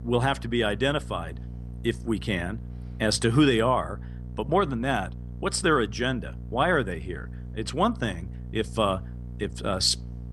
will have to be identified, if we can, as to who they are. But more than that, what's their agenda? Why are they here? It's one thing if uh, if, uh,